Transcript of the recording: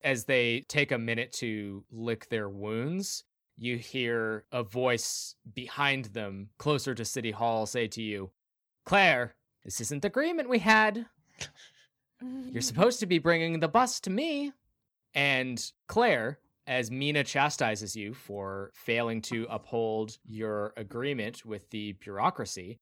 as they take a minute to lick their wounds, you hear a voice behind them closer to City Hall say to you, Claire, this isn't the agreement we had. You're supposed to be bringing the bus to me. And Claire, as Mina chastises you for failing to uphold your agreement with the bureaucracy,